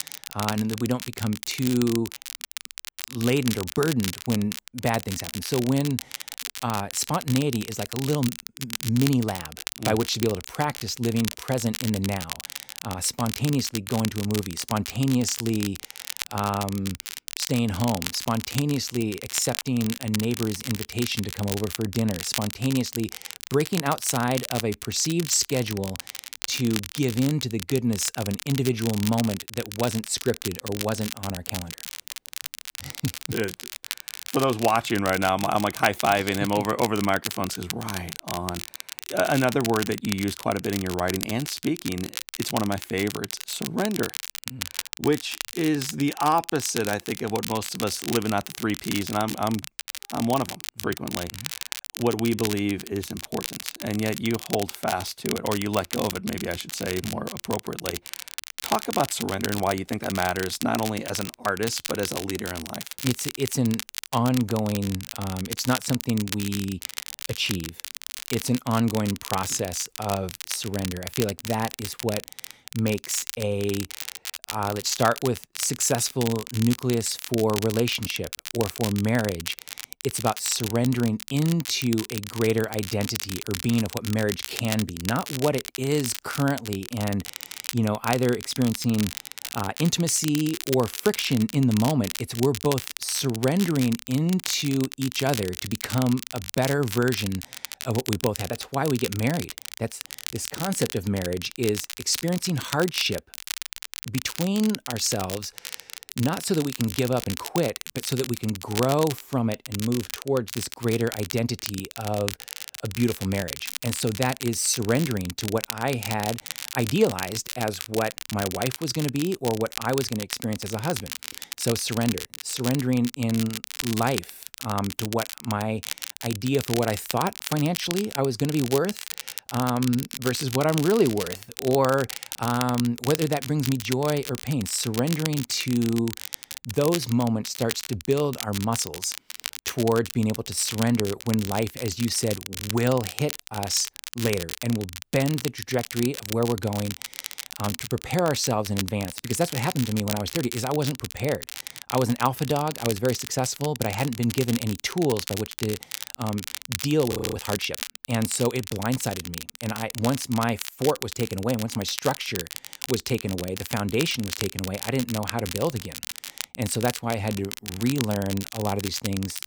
uh, and that we don't become too laden or burdened when bad things happen. So when uh spontaneity is like a little m- mini lab mm. by which to be able to practice living present in the now uh spontaneously going to a movie spontaneously um staying home spontaneously accepting a neighbor's invitation to come over for dinner spontaneously breaking outside of a perceived schedule to give in to the goodness of an individual moment that wasn't scripted or wasn't on our calendar for those watching right now I'm, I'm like high-fiving him over, over the microphones cuz right on another word that you use quite a bit in your writing and speaking it's one of my favorites surrender mm. which is the opposite I think of what most of us live in out the 3 P's and I'm I'm I'm one of them mm. frequently mm-hmm. what we believe is important and yet you hold fast to it or you let go of it maybe I should say mm. more appropriately talk about surrender and why you think that matters not only as an artist but as a leader in life it's it's in an- ongoing um, it's not something we achieve it's an ongoing process of surrender i feel like that is what makes a uh, let's start with successful nucleus for relationship or for marriage it's about surrendering into a greater identity or being of what marriage can be not what it is currently and you know either experiencing uh, intimacy or friction in the moment. It's we're both surrendering into each other to become a better version of what we both have. That's why we get married. That's this concept of marriage is experiencing hardship between ourselves, not so that we can give up and quit, but so that we can grow from it and move towards this greater identity of. A beautiful marriage. And so that is surrendering to what I had idealized as what my wife was going to be or what I was going to experience as a husband. So, surrender, surrendering in life um, to what my idea for what I thought financially I was going to be worth um, versus what I'm really worth, or um, whether that brings me joy or pain. Surrendering to those moments starts to build our muscles towards being able to surrender when life, as you said, will hit us later and will bend the trajectory of where we're going um, to prepare ourselves in advance. Because that's what happened to me when I was 30, is I wasn't prepared. I was an alpha dog. I was very successful, but I hadn't been given any tools by which to um, deal with hardship. And so it blindsided me. And I, once my fort was taken away, and once my structure was taken away, the foundation was taken away, I didn't know how to build again. And so that's why I had to relearn a lot of these things